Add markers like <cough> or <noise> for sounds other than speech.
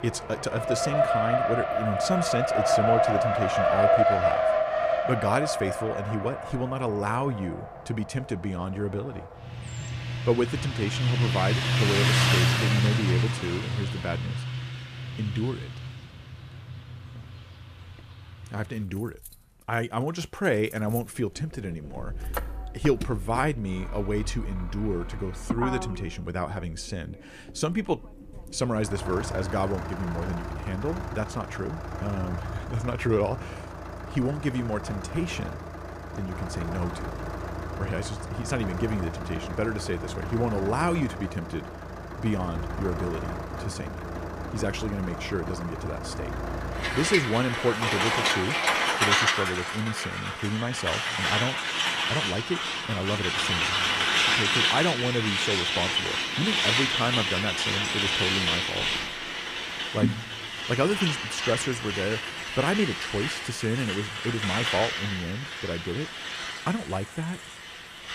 it's of the same kind, whatever, you know, in some sense it's similar to the temptation all people have. But God is faithful and he what he will not allow you to be tempted beyond your ability. But with the temptation he'll provide the way of escape that you may be able to, and here's the bad news. Endure it." I have to endure it. I, I won't just pray and I won't feel tempted anymore. He'll provide me a way to endure, to go through the temptation without having sinned. Some people summarize this verse as God won't give you more than you can handle. That's not true. Um, <laughs> that's not true at all. He won't give you more temptation than you can say no to. Right? Just, he's not even giving you the temptation. Better to say it this way He won't allow you to be tempted beyond your ability to say no. He's actually going to make sure it doesn't get to that state this is one important biblical truth for those who struggle with any sin including myself and i don't i don't like it and i love it at the same time okay because i don't want to be so responsible you mean every time i've done that sin it was totally my fault like <laughs> like other things stressors were there but i made a choice to sin and it was it was my fault in the end that i did it i don't like that